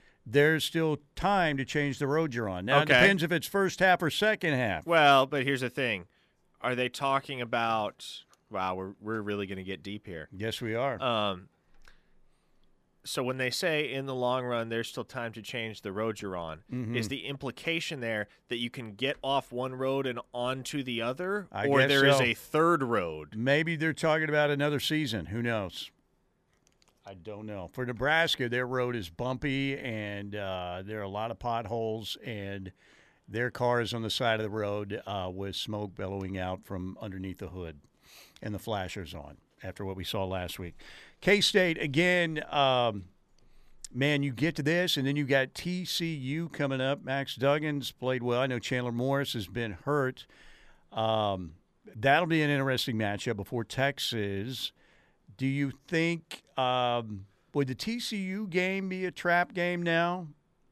there's still time to change the road you're on. Now okay. it depends if it's first half or second half. Well, but here's the thing. Are they talking about, wow, we're, we're really going to get deep here? Yes, we are. Um, so, when they say in the long run, there's still time to change the road you're on, mm-hmm. is the implication there that you can get off one road and onto the other? I or guess there so. is a third road? Maybe they're talking about another season. Who knows? I don't know. For Nebraska, their road is bumpy and uh, there are a lot of potholes and. Their car is on the side of the road uh, with smoke bellowing out from underneath the hood and the flashers on after what we saw last week. K State, again, um, man, you get to this and then you got TCU coming up. Max Duggins played well. I know Chandler Morris has been hurt. Um, that'll be an interesting matchup before Texas. Do you think, um, would the TCU game be a trap game now?